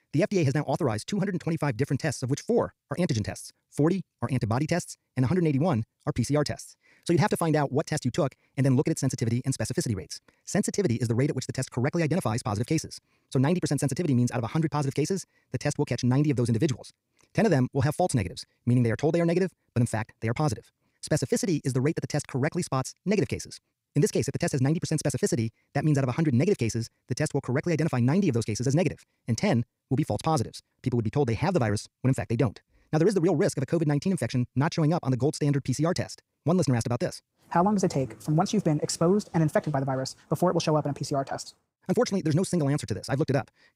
The FDA has now authorized 225 different tests, of which four are antigen tests, 40 are antibody tests, and 181 are PCR tests. So you'd have to find out what test you took and then look at its sensitivity and specificity rates. Sensitivity is the rate at which the test correctly identifies positive cases. So, 90% sensitivity means out of 100 positive cases, the test will catch 90 of those individuals. 10 of them will have false negatives, meaning they are told they are negative, but in fact, they are positive. Specificity is the rate that the test correctly spots negative cases. In this case, if the test has 90% specificity, that means out of 100 negative cases, the test will correctly identify 90 of those cases as negative, and 10 Will be false positives. People would be told they have the virus when in fact they don't. Now, there is the real risk of a COVID 19 infection not showing up on the gold standard PCR test. One listener asked about this. How long does it take from once you've been exposed and infected by the virus before it will show up in a PCR test? Unfortunately, there's no single answer to this. I've looked it up.